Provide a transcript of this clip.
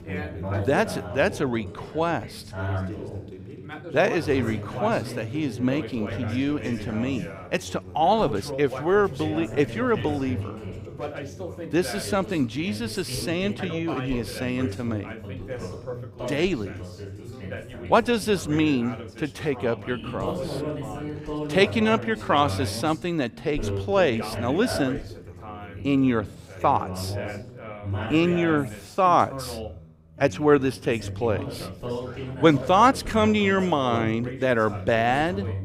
that's, that's a request. That is a request that He is making to you and to me. It's to all of us. If, we're, if you're a believer, this is something Jesus is saying to you and He is saying to me daily. What does this mean to take up your cross? Taking up your cross is something that takes place, now listen, in your thoughts. In your thoughts. That's where this takes place. When thoughts come to your mind that are bad,